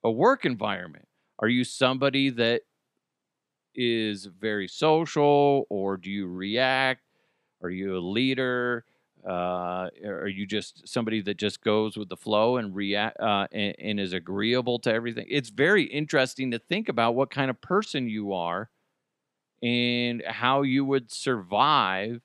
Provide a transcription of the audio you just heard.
a work environment? Are you somebody that is very social or do you react? Are you a leader? Uh, are you just somebody that just goes with the flow and react uh, and, and is agreeable to everything? It's very interesting to think about what kind of person you are and how you would survive